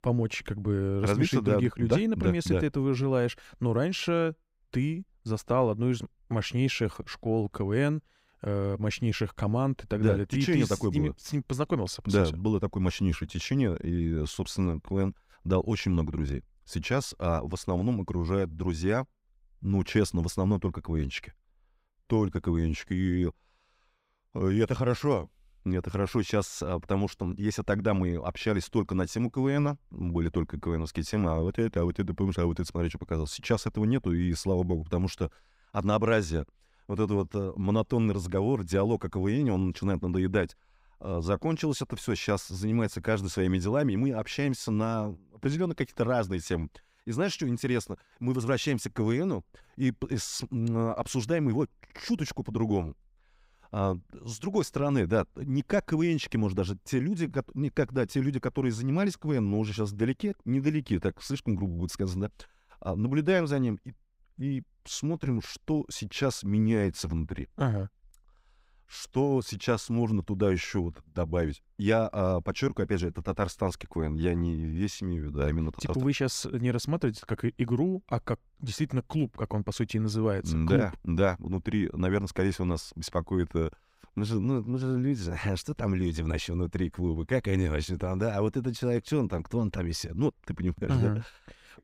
помочь, как бы расширить других да, людей, да, например, да, если да. ты этого желаешь. Но раньше ты застал одну из мощнейших школ КВН, мощнейших команд и так да, далее. Ты течение ты такое с было. Ними, с ним познакомился. По да, сути. было такое мощнейшее течение, и собственно КВН дал очень много друзей. Сейчас, а в основном окружают друзья. Ну, честно, в основном только КВНчики, только КВНчики. И и это хорошо. Это хорошо сейчас, потому что если тогда мы общались только на тему КВН, были только КВНовские темы, а вот это, а вот это, помнишь, а, вот а вот это, смотри, что показалось. Сейчас этого нету, и слава богу, потому что однообразие, вот этот вот монотонный разговор, диалог о КВН, он начинает надоедать. Закончилось это все, сейчас занимается каждый своими делами, и мы общаемся на определенно какие-то разные темы. И знаешь, что интересно? Мы возвращаемся к КВНу и обсуждаем его чуточку по-другому. А, с другой стороны, да, не как КВНщики, может, даже те люди, которые да, те люди, которые занимались КВН, но уже сейчас недалеки, недалеки так слишком грубо будет сказано, да, наблюдаем за ним и, и смотрим, что сейчас меняется внутри. Ага. Что сейчас можно туда еще вот добавить? Я а, подчеркиваю опять же, это татарстанский коин, я не весь имею в виду, а именно татарстанский. Типа, вы сейчас не рассматриваете как игру, а как действительно клуб, как он по сути и называется. Клуб. Да, да, внутри, наверное, скорее всего, нас беспокоит. Мы же, ну мы же, люди, что там люди значит, внутри клуба? Как они вообще там, да? А вот этот человек, че он там, кто он там висит? Ну, ты понимаешь, uh-huh. да?